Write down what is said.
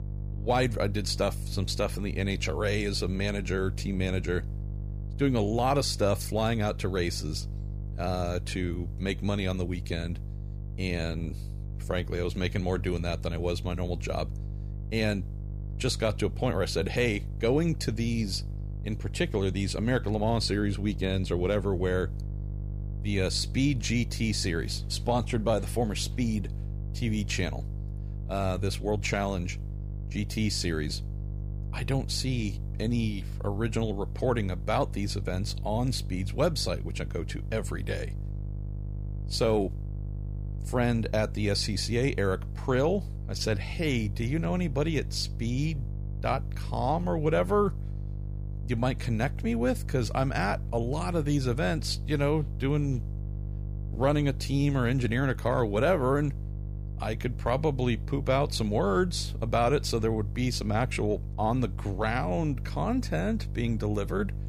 Wide, I did stuff, some stuff in the NHRA as a manager, team manager. I was doing a lot of stuff, flying out to races uh, to make money on the weekend, and frankly, I was making more doing that than I was my normal job, and just got to a point where I said, "Hey, going to these." in particular these America Le Mans series weekends or whatever where the uh, speed gt series sponsored by the former speed tv channel uh, this world challenge gt series i don't see any original reporting about these events on speed's website which i go to every day so friend at the scca eric prill i said hey do you know anybody at speed.com or whatever you might connect me with cuz i'm at a lot of these events you know doing running a team or engineering a car or whatever and i could probably poop out some words about it so there would be some actual on the ground content being delivered